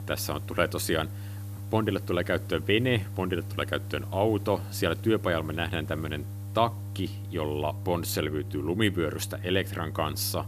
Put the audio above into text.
tässä on, tulee tosiaan, Bondille tulee käyttöön vene, Bondille tulee käyttöön auto, siellä työpajalla me nähdään tämmöinen takki, jolla Bond selviytyy lumivyörystä Elektran kanssa,